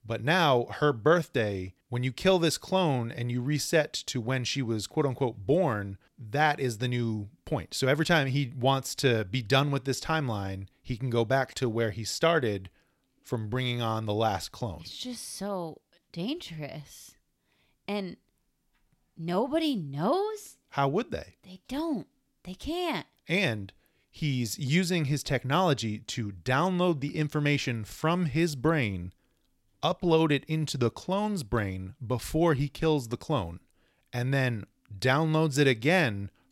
But now her birthday. When you kill this clone and you reset to when she was quote unquote born, that is the new point. So every time he wants to be done with this timeline, he can go back to where he started from bringing on the last clone. It's just so dangerous. And nobody knows? How would they? They don't. They can't. And he's using his technology to download the information from his brain. Upload it into the clone's brain before he kills the clone and then downloads it again